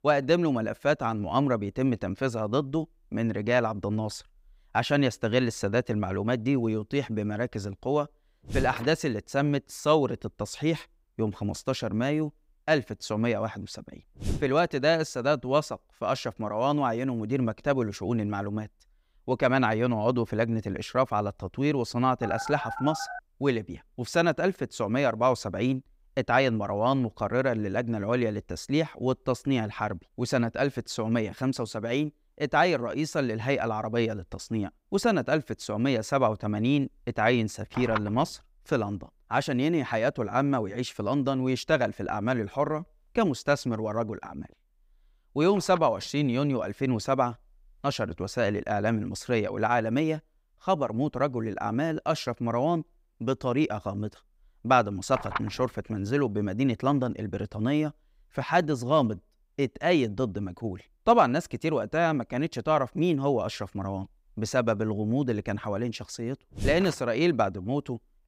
وقدم له ملفات عن مؤامره بيتم تنفيذها ضده من رجال عبد الناصر عشان يستغل السادات المعلومات دي ويطيح بمراكز القوه في الاحداث اللي اتسمت ثوره التصحيح يوم 15 مايو 1971 في الوقت ده السادات وثق في اشرف مروان وعينه مدير مكتبه لشؤون المعلومات وكمان عينه عضو في لجنه الاشراف على التطوير وصناعه الاسلحه في مصر وليبيا، وفي سنه 1974 اتعين مروان مقررا للجنه العليا للتسليح والتصنيع الحربي، وسنه 1975 اتعين رئيسا للهيئه العربيه للتصنيع، وسنه 1987 اتعين سفيرا لمصر في لندن، عشان ينهي حياته العامه ويعيش في لندن ويشتغل في الاعمال الحره كمستثمر ورجل اعمال. ويوم 27 يونيو 2007 نشرت وسائل الإعلام المصرية والعالمية خبر موت رجل الأعمال أشرف مروان بطريقة غامضة، بعد ما سقط من شرفة منزله بمدينة لندن البريطانية في حادث غامض اتأيد ضد مجهول، طبعاً ناس كتير وقتها ما كانتش تعرف مين هو أشرف مروان بسبب الغموض اللي كان حوالين شخصيته، لأن إسرائيل بعد موته